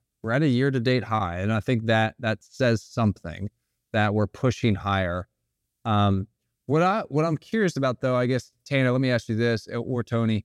at a year to date high. And I think that that says something that we're pushing higher, um, what I what I'm curious about though I guess Tana let me ask you this or Tony